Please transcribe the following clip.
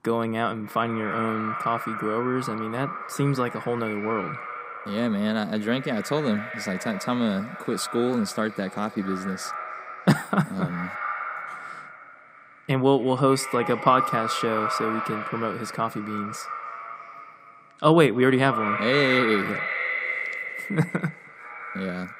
going out and finding your own coffee growers. I mean, that seems like a whole nother world. Yeah, man. I, I drank it. I told him it's like time to uh, quit school and start that coffee business. Um, and we'll we'll host like a podcast show so we can promote his coffee beans. Oh wait, we already have one. Hey. Yep. yeah.